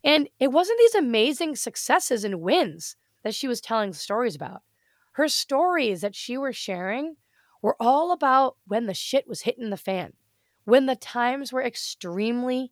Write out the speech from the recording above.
and it wasn't these amazing successes and wins that she was telling stories about her stories that she was sharing were all about when the shit was hitting the fan, when the times were extremely